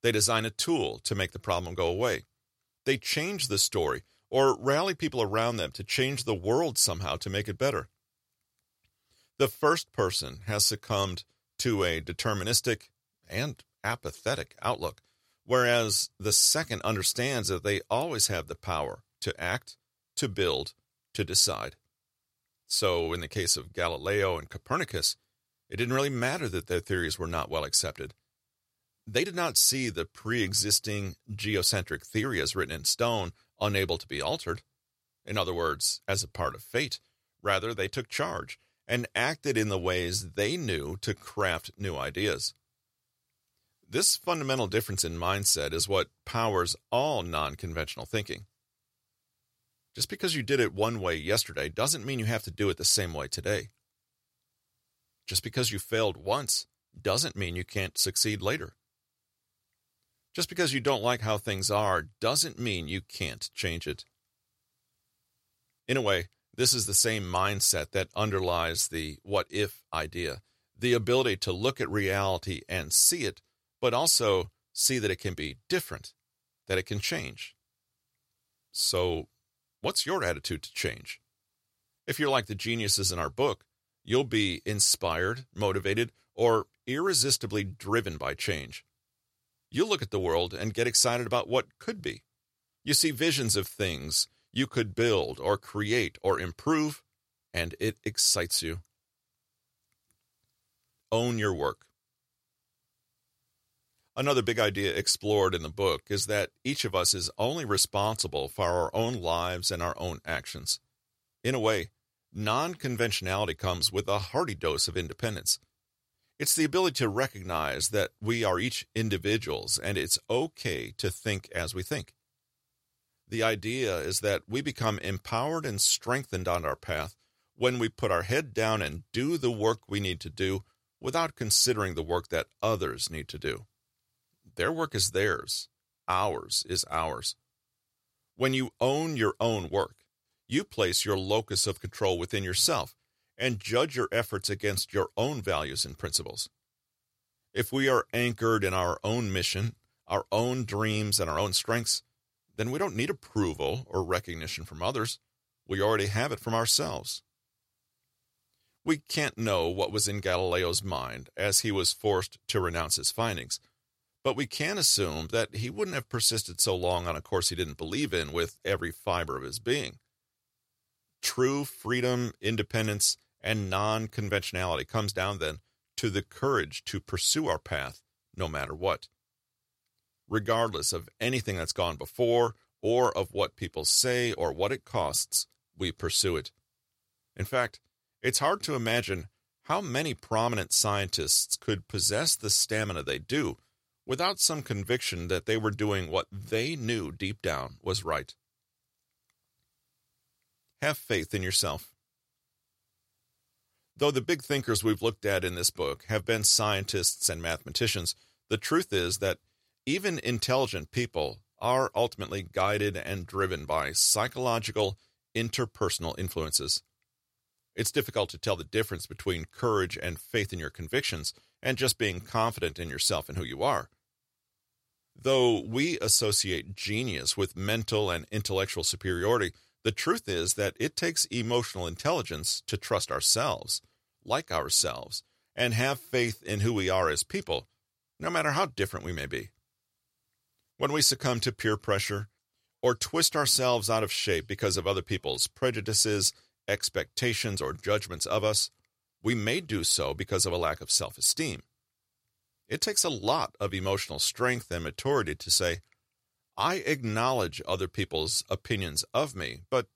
They design a tool to make the problem go away. They change the story or rally people around them to change the world somehow to make it better. The first person has succumbed to a deterministic and apathetic outlook, whereas the second understands that they always have the power to act, to build, to decide. So, in the case of Galileo and Copernicus, it didn't really matter that their theories were not well accepted. They did not see the pre existing geocentric theory as written in stone, unable to be altered. In other words, as a part of fate. Rather, they took charge and acted in the ways they knew to craft new ideas. This fundamental difference in mindset is what powers all non conventional thinking. Just because you did it one way yesterday doesn't mean you have to do it the same way today. Just because you failed once doesn't mean you can't succeed later. Just because you don't like how things are doesn't mean you can't change it. In a way, this is the same mindset that underlies the what if idea the ability to look at reality and see it, but also see that it can be different, that it can change. So, What's your attitude to change? If you're like the geniuses in our book, you'll be inspired, motivated, or irresistibly driven by change. You'll look at the world and get excited about what could be. You see visions of things you could build or create or improve, and it excites you. Own your work. Another big idea explored in the book is that each of us is only responsible for our own lives and our own actions. In a way, non-conventionality comes with a hearty dose of independence. It's the ability to recognize that we are each individuals and it's okay to think as we think. The idea is that we become empowered and strengthened on our path when we put our head down and do the work we need to do without considering the work that others need to do. Their work is theirs. Ours is ours. When you own your own work, you place your locus of control within yourself and judge your efforts against your own values and principles. If we are anchored in our own mission, our own dreams, and our own strengths, then we don't need approval or recognition from others. We already have it from ourselves. We can't know what was in Galileo's mind as he was forced to renounce his findings. But we can assume that he wouldn't have persisted so long on a course he didn't believe in with every fiber of his being. True freedom, independence, and non conventionality comes down then to the courage to pursue our path no matter what. Regardless of anything that's gone before, or of what people say, or what it costs, we pursue it. In fact, it's hard to imagine how many prominent scientists could possess the stamina they do. Without some conviction that they were doing what they knew deep down was right. Have faith in yourself. Though the big thinkers we've looked at in this book have been scientists and mathematicians, the truth is that even intelligent people are ultimately guided and driven by psychological, interpersonal influences. It's difficult to tell the difference between courage and faith in your convictions. And just being confident in yourself and who you are. Though we associate genius with mental and intellectual superiority, the truth is that it takes emotional intelligence to trust ourselves, like ourselves, and have faith in who we are as people, no matter how different we may be. When we succumb to peer pressure or twist ourselves out of shape because of other people's prejudices, expectations, or judgments of us, we may do so because of a lack of self esteem. It takes a lot of emotional strength and maturity to say, I acknowledge other people's opinions of me, but